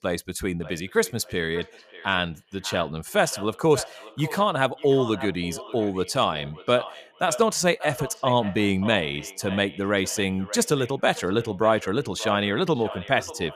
place between the busy Christmas period. And the Cheltenham Festival, of course, you can't have all the goodies all the time. But that's not to say efforts aren't being made to make the racing just a little better, a little brighter, a little shinier, a little more